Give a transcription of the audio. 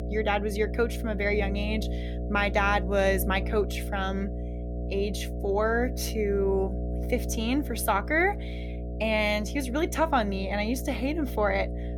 your dad was your coach from a very young age. My dad was my coach from age four to 15 for soccer. And he was really tough on me, and I used to hate him for it.